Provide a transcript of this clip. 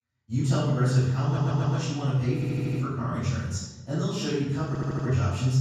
You tell Progressive how much you want to pay for car insurance, and they'll show you coverage options